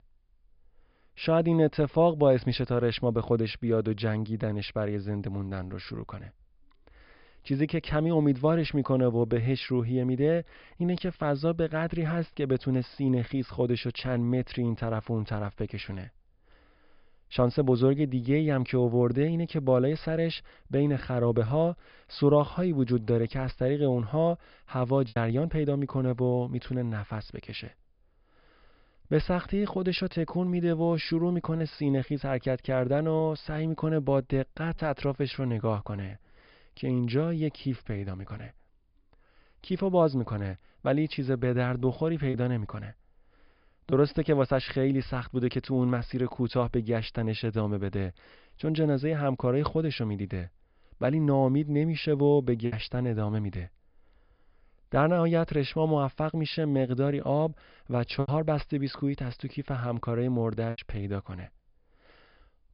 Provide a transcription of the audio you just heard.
شاید این اتفاق باعث میشه تا رشما به خودش بیاد و جنگیدنش برای زنده موندن رو شروع کنه چیزی که کمی امیدوارش میکنه و بهش روحیه میده اینه که فضا به قدری هست که بتونه سینه خیز خودشو چند متری این طرف و اون طرف بکشونه. شانس بزرگ دیگه ای هم که اوورده اینه که بالای سرش بین خرابه ها سراخ وجود داره که از طریق اونها هوا جریان پیدا میکنه و می‌تونه نفس بکشه. به سختی خودش رو تکون میده و شروع میکنه سینه حرکت کردن و سعی میکنه با دقت اطرافش رو نگاه کنه که اینجا یک کیف پیدا میکنه. کیف رو باز میکنه ولی چیز به درد بخوری پیدا نمیکنه. درسته که واسش خیلی سخت بوده که تو اون مسیر کوتاه به گشتنش ادامه بده چون جنازه همکارای خودش رو میدیده ولی نامید نمیشه و به گشتن ادامه میده. در نهایت رشما موفق میشه مقداری آب و چهار بسته بیسکویت از تو کیف همکارای مردش پیدا کنه.